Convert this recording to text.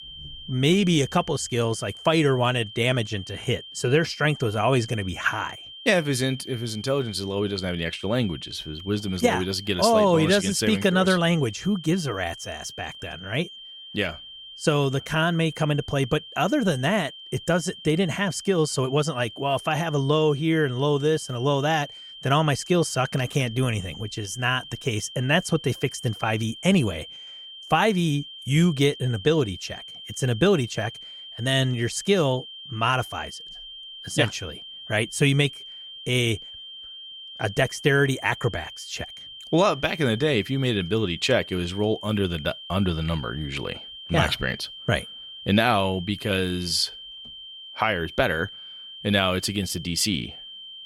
maybe a couple of skills like fighter wanted damage into hit, so their strength was always going to be high. Yeah, if his int- if his intelligence is low, he doesn't have any extra languages. If His wisdom is yeah. low, he doesn't get a slight. Oh, bonus he doesn't speak another gross. language. Who gives a rat's ass back then? Right? Yeah. So the con may come into play, but other than that, it doesn't. They didn't have skills, so it wasn't like, "Well, if I have a low here and low this and a low that, then all my skills suck and I can't do anything." Which is not the case, and that's what they fixed in Five E anyway. Five E, you get an ability check. It's an ability check, and then your skill modifies it, essentially, yeah. right? So you make a a dexterity acrobats check. Well, back in the day, if you made an ability check, it was roll under the under the number usually. My yeah. Experience right, and now because higher is better, and now it's against the DC,